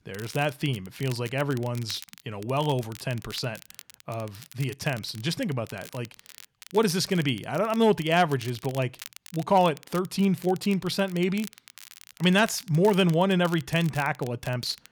there's that theme it feels like everyone's you know well over 10% of the attempts and just think about that like what is this going to be I don't, I don't know what the average is but like we'll call it 13 14% maybe i mean that's more than one in every 10 tackle attempts